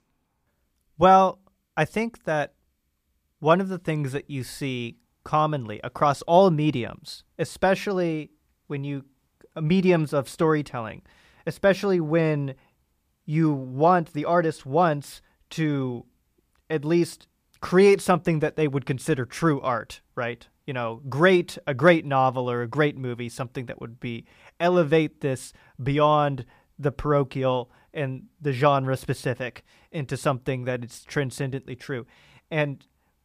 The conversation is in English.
Well, I think that. One of the things that you see commonly across all mediums, especially when you mediums of storytelling, especially when you want the artist wants to at least create something that they would consider true art, right you know great a great novel or a great movie, something that would be elevate this beyond the parochial and the genre specific into something that's transcendently true and